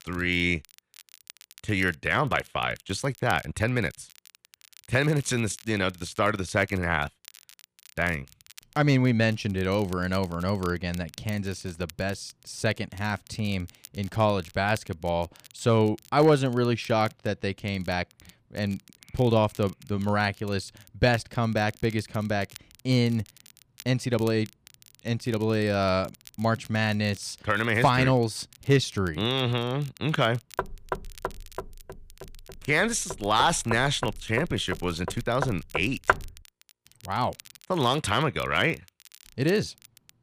three till you're down by five, just like that in ten minutes. Ten minutes in the, you know, to the start of the second half. Dang. I mean, we mentioned it over and over and over again that Kansas is the best second half team in college basketball. So I wasn't really shocked that they came back and. Pulled off the, the miraculous best comeback, biggest comeback in NCAA, NCAA uh, March Madness Tournament finals history. history. Mm hmm. Okay. Kansas's last national championship was in 2008. Wow. That's a long time ago, right? It is.